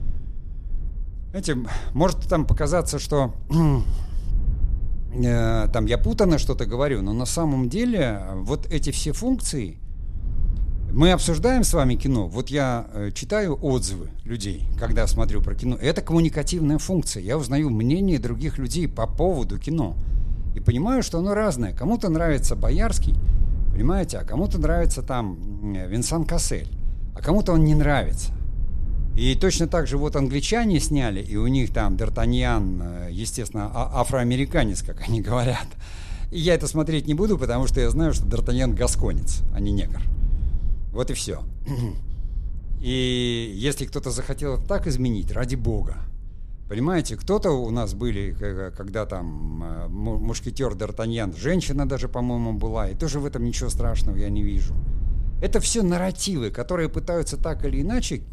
Знаете, может там показаться, что там я путанно что-то говорю, но на самом деле, вот эти все функции, мы обсуждаем с вами кино, вот я читаю отзывы людей, когда смотрю про кино, это коммуникативная функция, я узнаю мнение других людей по поводу кино, и понимаю, что оно разное, кому-то нравится «Боярский», Понимаете, а кому-то нравится там Винсан Кассель, а кому-то он не нравится. И точно так же вот англичане сняли, и у них там Д'Артаньян, естественно, афроамериканец, как они говорят. И я это смотреть не буду, потому что я знаю, что Д'Артаньян гасконец, а не негр. Вот и все. И если кто-то захотел это так изменить, ради бога. Понимаете, кто-то у нас были, когда там мушкетер Д'Артаньян, женщина даже, по-моему, была, и тоже в этом ничего страшного я не вижу. Это все нарративы, которые пытаются так или иначе,